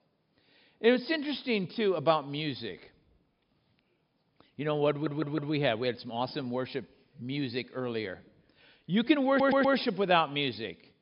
And it's interesting too about music. You know what we had? We had some awesome worship music earlier. You can worship without music,